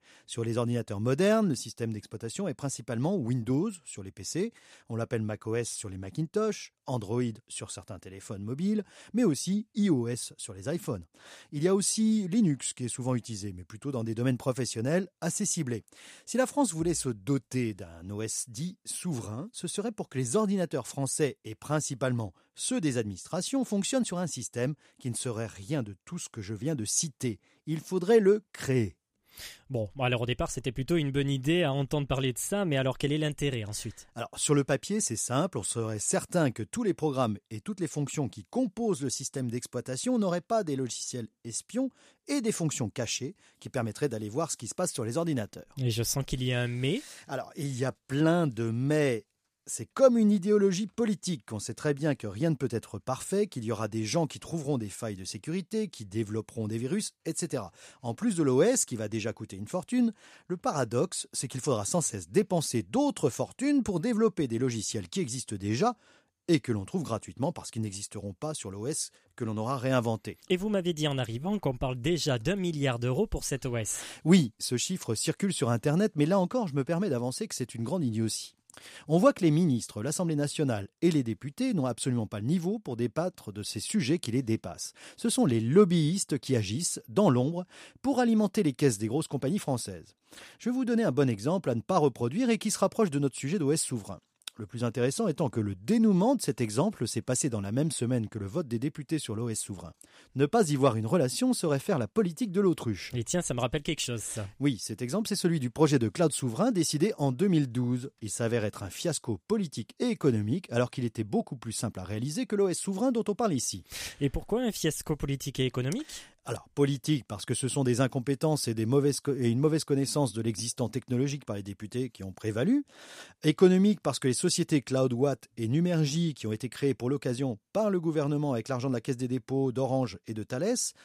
Sur les ordinateurs modernes, le système d'exploitation est principalement Windows sur les PC, on l'appelle macOS sur les Macintosh, Android sur certains téléphones mobiles, mais aussi iOS sur les iPhones. Il y a aussi Linux qui est souvent utilisé mais plutôt dans des domaines professionnels assez ciblés. Si la France voulait se doter d'un OS dit souverain, ce serait pour que les ordinateurs français et principalement ceux des administrations fonctionnent sur un système qui ne serait rien de tout ce que je viens de citer. Il faudrait le créer. Bon, alors au départ, c'était plutôt une bonne idée à entendre parler de ça, mais alors quel est l'intérêt ensuite Alors sur le papier, c'est simple, on serait certain que tous les programmes et toutes les fonctions qui composent le système d'exploitation n'auraient pas des logiciels espions et des fonctions cachées qui permettraient d'aller voir ce qui se passe sur les ordinateurs. Et je sens qu'il y a un mais. Alors il y a plein de mais. C'est comme une idéologie politique. On sait très bien que rien ne peut être parfait, qu'il y aura des gens qui trouveront des failles de sécurité, qui développeront des virus, etc. En plus de l'OS qui va déjà coûter une fortune, le paradoxe, c'est qu'il faudra sans cesse dépenser d'autres fortunes pour développer des logiciels qui existent déjà et que l'on trouve gratuitement parce qu'ils n'existeront pas sur l'OS que l'on aura réinventé. Et vous m'avez dit en arrivant qu'on parle déjà d'un milliard d'euros pour cette OS. Oui, ce chiffre circule sur Internet, mais là encore, je me permets d'avancer que c'est une grande idiotie. On voit que les ministres, l'Assemblée nationale et les députés n'ont absolument pas le niveau pour débattre de ces sujets qui les dépassent. Ce sont les lobbyistes qui agissent, dans l'ombre, pour alimenter les caisses des grosses compagnies françaises. Je vais vous donner un bon exemple à ne pas reproduire et qui se rapproche de notre sujet d'OS souverain. Le plus intéressant étant que le dénouement de cet exemple s'est passé dans la même semaine que le vote des députés sur l'OS souverain. Ne pas y voir une relation serait faire la politique de l'autruche. Et tiens, ça me rappelle quelque chose. Ça. Oui, cet exemple, c'est celui du projet de Cloud souverain décidé en 2012. Il s'avère être un fiasco politique et économique alors qu'il était beaucoup plus simple à réaliser que l'OS souverain dont on parle ici. Et pourquoi un fiasco politique et économique alors, politique, parce que ce sont des incompétences et, des mauvaises co- et une mauvaise connaissance de l'existant technologique par les députés qui ont prévalu. Économique, parce que les sociétés CloudWatt et Numergy qui ont été créées pour l'occasion, par le gouvernement, avec l'argent de la Caisse des dépôts d'Orange et de Thales,